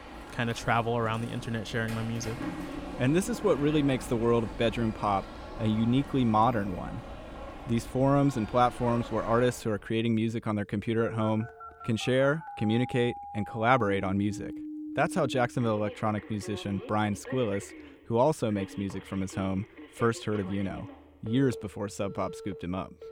kind of travel around the internet sharing my music and this is what really makes the world of bedroom pop a uniquely modern one these forums and platforms where artists who are creating music on their computer at home can share communicate and collaborate on music that's how jacksonville electronic musician brian squillis who also makes music from his home first heard of you years before Sub Pop scooped him up.